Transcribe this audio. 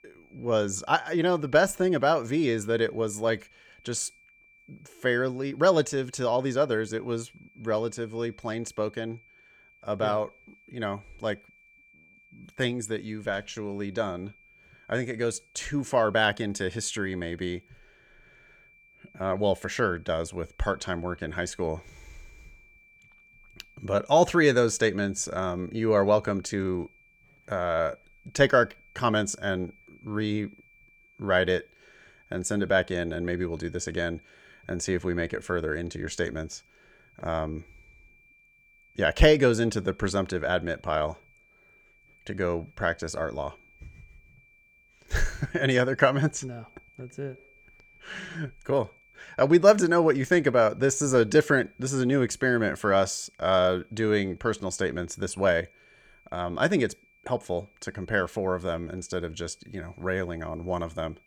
was I. You know, the best thing about V is that it was like just fairly relative to all these others. It was relatively plain spoken about you know like things that you've actually done i think it goes too far back into history maybe uh, well for sure it does with part-time work in high school but all three of those statements um, you are welcome to uh, take our comments and rewrite it and send it back in and maybe we'll do this again and see if we make it further into your statements um, yeah, K goes into the presumptive admit pile to go practice art law. Any other comments? No, that's it. Cool. Uh, we'd love to know what you think about this. is a different, this is a new experiment for us uh, doing personal statements this way. Um, I think it's helpful to compare four of them instead of just, you know, railing on one of them.